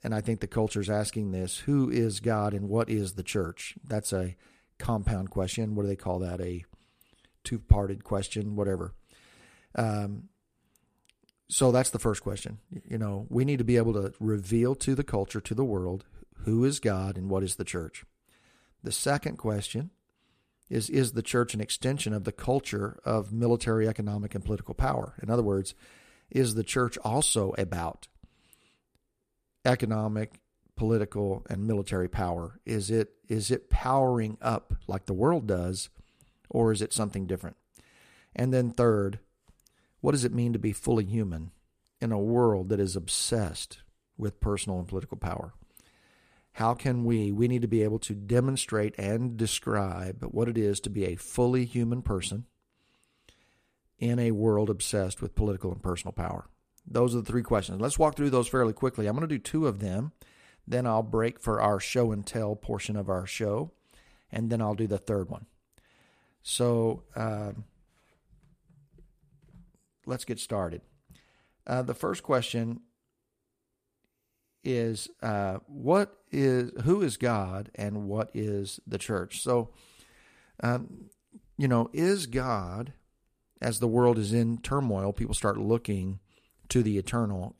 and I think the culture is asking this, who is God and what is the church? That's a compound question. What do they call that? A two parted question, whatever. Um, so, that's the first question. You know, we need to be able to reveal to the culture, to the world, who is God and what is the church? The second question is Is the church an extension of the culture of military, economic, and political power? In other words, is the church also about economic, political, and military power? Is it, is it powering up like the world does, or is it something different? And then, third, what does it mean to be fully human in a world that is obsessed with personal and political power? How can we? We need to be able to demonstrate and describe what it is to be a fully human person in a world obsessed with political and personal power. Those are the three questions. Let's walk through those fairly quickly. I'm going to do two of them. Then I'll break for our show and tell portion of our show. And then I'll do the third one. So uh, let's get started. Uh, the first question is is uh what is who is god and what is the church so um you know is god as the world is in turmoil people start looking to the eternal